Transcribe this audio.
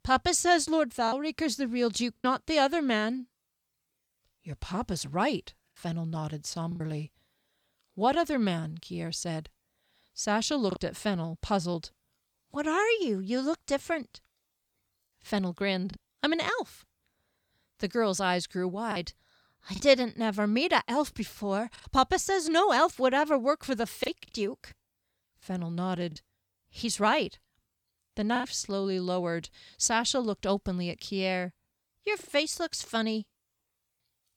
Papa says Lord is the real duke, not the other man. Your papa's right. Fennel nodded somberly. What other man, Kier said? Sasha looked at Fennel, puzzled. What are you? You look different. Fennel grinned. I'm an elf. The girl's eyes grew wide. I didn't never meet a elf before. Papa says no elf would ever work for the fake Duke. Fennel nodded. He's right. The knife slowly lowered. Sasha looked openly at Kier. Your face looks funny.